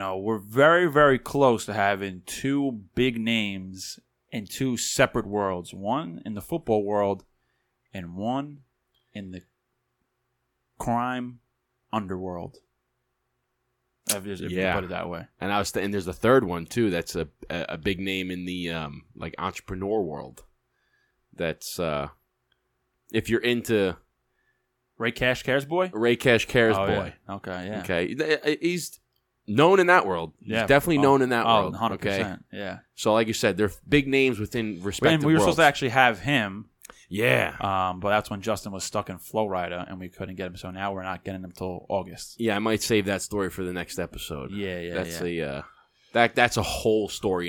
we're very, very close to having two big names in two separate worlds, one in the football world and one in the crime underworld. if, if yeah. you put it that way. and I was—and th- there's a third one, too, that's a a, a big name in the, um, like, entrepreneur world that's, uh, if you're into ray cash cares boy, ray cash cares oh, boy. Yeah. okay, yeah. okay, he's. Known in that world, yeah, He's definitely about, known in that uh, 100%, world. Okay, yeah. So, like you said, they're big names within respect. And we, we were supposed to actually have him, yeah. Um, but that's when Justin was stuck in Flowrider and we couldn't get him. So now we're not getting him until August. Yeah, I might save that story for the next episode. Yeah, yeah, that's yeah. That's a uh, that that's a whole story